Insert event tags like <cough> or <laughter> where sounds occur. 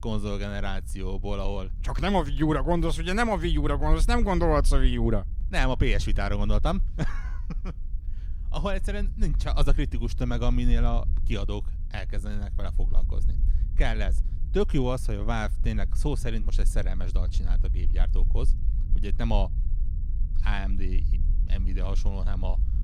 konzolgenerációból, ahol... Csak nem a vigyúra gondolsz, ugye nem a Wii gondolsz, nem gondolhatsz a Wii nem, a PS vitára gondoltam. <laughs> Ahol egyszerűen nincs az a kritikus tömeg, aminél a kiadók elkezdenének vele foglalkozni. Kell ez. Tök jó az, hogy a Valve tényleg szó szerint most egy szerelmes dal csinált a gépgyártókhoz. Ugye itt nem a AMD, Nvidia hasonló, hanem a,